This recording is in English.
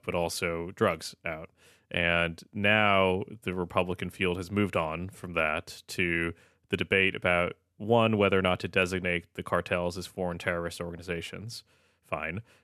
but also drugs out and now the republican field has moved on from that to the debate about one whether or not to designate the cartels as foreign terrorist organizations fine